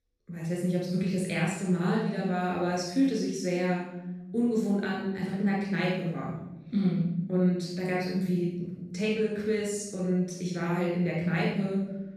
weiß jetzt nicht, ob es wirklich das erste Mal wieder war, aber es fühlte sich sehr ungewohnt an, einfach in der Kneipe war. Mhm. Und da gab es irgendwie Table Quiz und ich war halt in der Kneipe